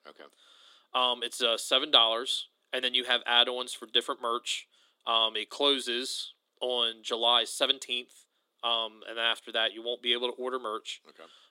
okay um, it's uh, $7 and then you have add-ons for different merch um, it closes on july 17th um, and after that you won't be able to order merch Okay.